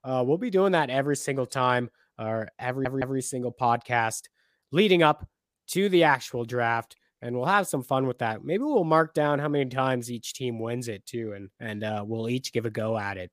we'll be doing that every single time or every single podcast leading up to the actual draft, and we'll have some fun with that. Maybe we'll mark down how many times each team wins it too, and, and, uh, we'll each give a go at it,